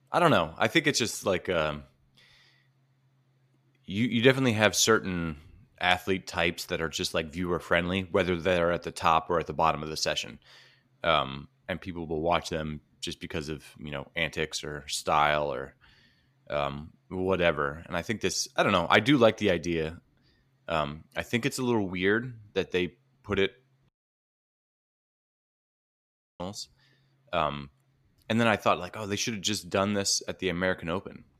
I don't know. I think it's just like um you you definitely have certain athlete types that are just like viewer friendly, whether they're at the top or at the bottom of the session. Um and people will watch them just because of, you know, antics or style or um whatever and i think this i don't know i do like the idea um i think it's a little weird that they put it nationals um and then i thought like oh they should have just done this at the american open